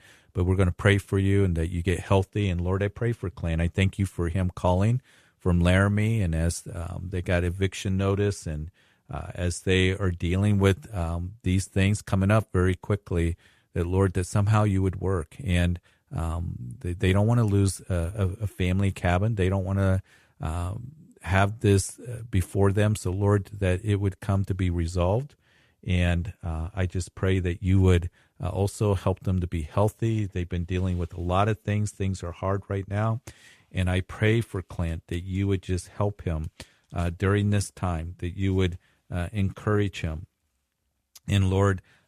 But we're going to pray for you and that you get healthy. And Lord, I pray for Clan. I thank you for him calling from Laramie. And as um, they got eviction notice and uh, as they are dealing with um, these things coming up very quickly, that Lord, that somehow you would work. And um, they, they don't want to lose a, a family cabin. They don't want to um, have this before them. So, Lord, that it would come to be resolved. And uh, I just pray that you would uh, also help them to be healthy. They've been dealing with a lot of things, things are hard right now. And I pray for Clint that you would just help him uh, during this time, that you would uh, encourage him. And, Lord, uh,